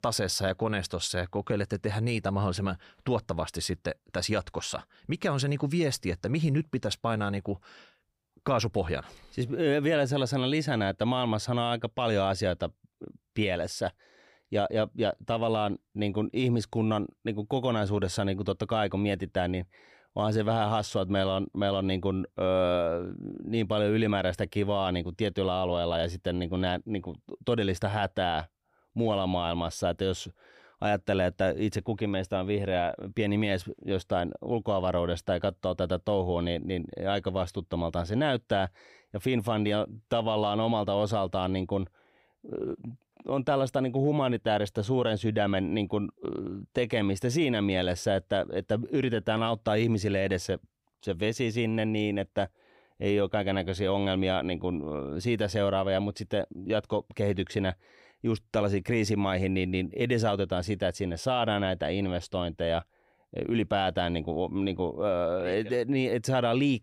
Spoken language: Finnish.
tasessa ja konestossa, ja kokeilette tehdä niitä mahdollisimman tuottavasti sitten tässä jatkossa. Mikä on se niin kuin, viesti, että mihin nyt pitäisi painaa niin kuin, kaasupohjana. Siis vielä sellaisena lisänä, että maailmassa on aika paljon asioita pielessä. Ja, ja, ja tavallaan niin kuin ihmiskunnan niin kuin kokonaisuudessa, niin kuin totta kai kun mietitään, niin onhan se vähän hassua, että meillä on, meillä on niin, kuin, ö, niin paljon ylimääräistä kivaa tietyillä niin kuin alueella ja sitten niin kuin nämä, niin kuin todellista hätää muualla maailmassa. Että jos Ajattelee, että itse kukin meistä on vihreä pieni mies jostain ulkoavaruudesta ja katsoo tätä touhua, niin, niin aika vastuuttomaltaan se näyttää. Ja FinFandia tavallaan omalta osaltaan niin kun, on tällaista niin humanitaarista suuren sydämen niin kun, tekemistä siinä mielessä, että, että yritetään auttaa ihmisille edessä se, se vesi sinne niin, että ei ole kaikenlaisia ongelmia niin kun, siitä seuraavia, mutta sitten jatkokehityksenä just tällaisiin kriisimaihin, niin edesautetaan sitä, että sinne saadaan näitä investointeja ylipäätään, niin, kuin, niin kuin, että saadaan